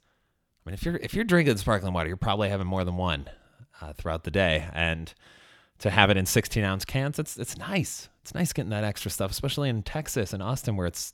I mean, if you're if you're drinking sparkling water, you're probably having more than one uh, throughout the day, and to have it in 16 ounce cans, it's it's nice. It's nice getting that extra stuff, especially in Texas and Austin, where it's